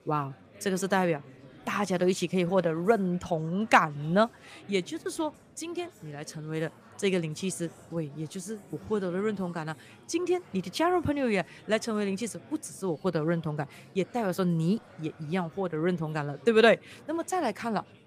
哇，这个是代表大家都一起可以获得认同感呢。也就是说，今天你来成为了。这个灵气师，喂，也就是我获得了认同感了、啊。今天你的家人朋友也来成为灵气师，不只是我获得认同感，也代表说你也一样获得认同感了，对不对？那么再来看了